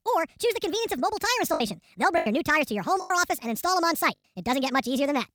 or choose the convenience of mobile tire installation. They'll bring your new tires to your home or office and install them on site. It doesn't get much easier than that.